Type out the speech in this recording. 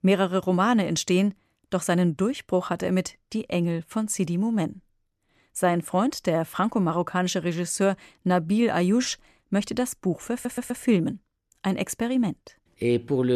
Mehrere Romane entstehen, doch seinen Durchbruch hat er mit Die Engel von Sidi Moumen. Sein Freund, der franco-marokkanische Regisseur Nabil Ayouch, möchte das Buch verfilmen. Ein Experiment.